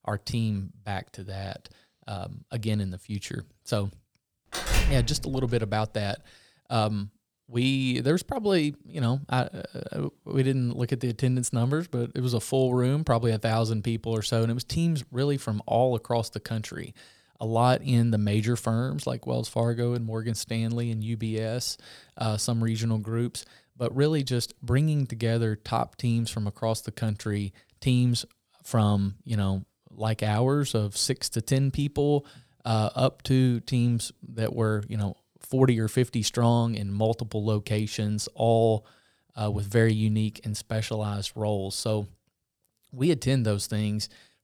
our team back to that um, again in the future. So, yeah, just a little bit about that. Um, we there's probably you know I, I we didn't look at the attendance numbers but it was a full room probably a thousand people or so and it was teams really from all across the country, a lot in the major firms like Wells Fargo and Morgan Stanley and UBS, uh, some regional groups but really just bringing together top teams from across the country, teams from you know like ours of six to ten people uh, up to teams that were you know. 40 or 50 strong in multiple locations, all uh, with very unique and specialized roles. So, we attend those things